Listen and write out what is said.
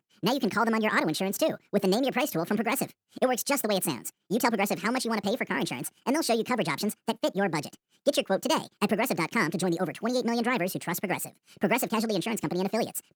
Now you can call them on your auto insurance too with the Name Your Price tool from Progressive. It works just the way it sounds. You tell Progressive how much you want to pay for car insurance, and they'll show you coverage options that fit your budget. Get your quote today at progressive.com to join the over 28 million drivers who trust Progressive. Progressive Casualty Insurance Company and affiliates.